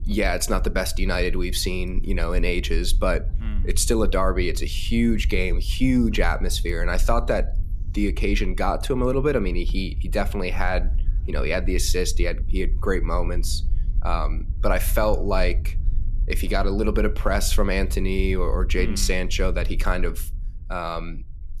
yeah, it's not the best United we've seen, you know, in ages. But mm. it's still a derby. It's a huge game, huge atmosphere, and I thought that the occasion got to him a little bit. I mean, he he definitely had. You know he had the assist. He had he had great moments, um, but I felt like if he got a little bit of press from Anthony or, or Jaden mm. Sancho, that he kind of um,